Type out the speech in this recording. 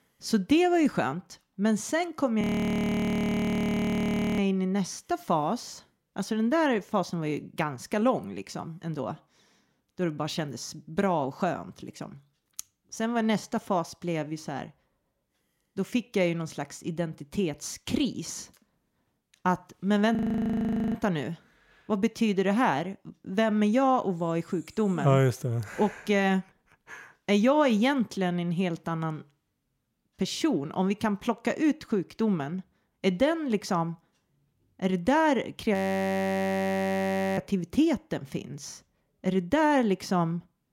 Så det var ju skönt. Men sen kom jag in i nästa fas. Alltså den där fasen var ju ganska lång liksom, ändå. Då det bara kändes bra och skönt liksom. Sen var nästa fas blev ju så här, då fick jag ju någon slags identitetskris. Att, men vänta nu vad betyder det här? Vem är jag och var är sjukdomen? Ja, just det. Och eh, är jag egentligen en helt annan person? Om vi kan plocka ut sjukdomen, är den liksom, är det där kreativiteten finns? Är det där liksom